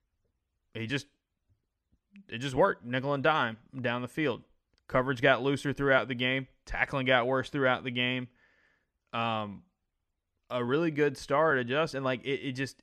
he just it just worked. Nickel and Dime down the field. Coverage got looser throughout the game. Tackling got worse throughout the game. Um a really good start adjust. And like it, it just